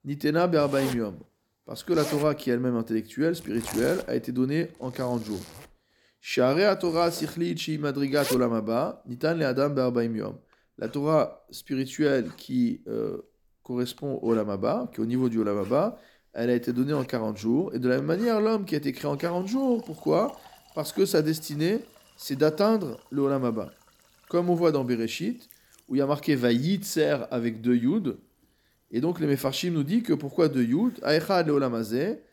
Parce que la Torah qui est elle-même intellectuelle, spirituelle, a été donnée en 40 jours. La Torah spirituelle qui euh, correspond au Lamaba, qui est au niveau du Lamaba, elle a été donnée en 40 jours. Et de la même manière, l'homme qui a été créé en 40 jours, pourquoi Parce que sa destinée, c'est d'atteindre le Lamaba. Comme on voit dans Bereshit. Où il y a marqué Vaïtzer avec deux Yud. Et donc, le Mefarchim nous dit que pourquoi deux Yud Aecha le